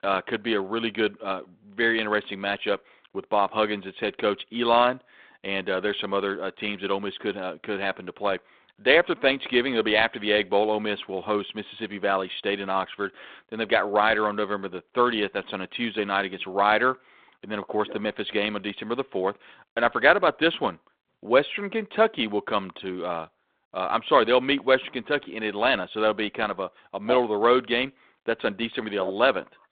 uh, could be a really good, uh, very interesting matchup with Bob Huggins as head coach, Elon, and uh, there's some other uh, teams that Ole Miss could, uh, could happen to play. Day after Thanksgiving, it'll be after the Egg Bowl. Ole Miss will host Mississippi Valley State in Oxford. Then they've got Ryder on November the 30th. That's on a Tuesday night against Ryder. And then, of course, the Memphis game on December the 4th. And I forgot about this one. Western Kentucky will come to uh, – uh, I'm sorry. They'll meet Western Kentucky in Atlanta. So that'll be kind of a, a middle-of-the-road game that's on december the 11th